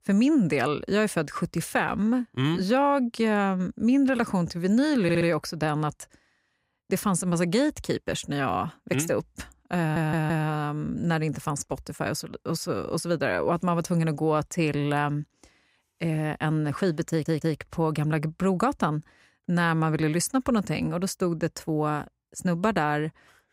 för min del, jag är född 75, mm. jag, min relation till vinyl är också den att det fanns en massa gatekeepers när jag växte mm. upp. När det inte fanns Spotify och så vidare. Och att man var tvungen att gå till en skivbutik på Gamla Brogatan när man ville lyssna på någonting och då stod det två snubbar där